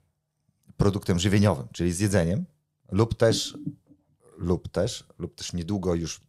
produktem żywieniowym, czyli z jedzeniem, lub też lub też, lub też niedługo już